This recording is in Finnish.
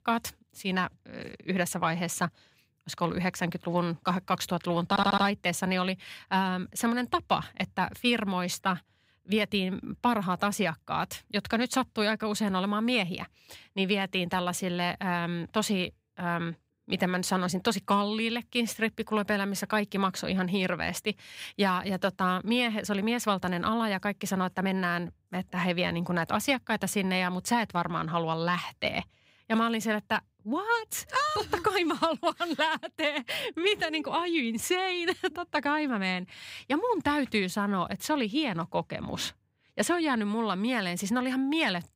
siinä yhdessä vaiheessa olisiko ollut 90-luvun, 2000-luvun taitteessa, niin oli semmoinen tapa, että firmoista vietiin parhaat asiakkaat, jotka nyt sattui aika usein olemaan miehiä, niin vietiin tällaisille äm, tosi, äm, miten mä nyt sanoisin, tosi kalliillekin strippikulpeillä, missä kaikki maksoi ihan hirveästi. Ja, ja tota, miehe, se oli miesvaltainen ala ja kaikki sanoi, että mennään, että he vievät niin näitä asiakkaita sinne, mutta sä et varmaan halua lähteä. Ja mä olin siellä, että what? Totta kai mä haluan lähteä. Mitä, niin kuin, seinä, Totta kai mä menen. Ja mun täytyy sanoa, että se oli hieno kokemus. Ja se on jäänyt mulla mieleen. Siis ne oli ihan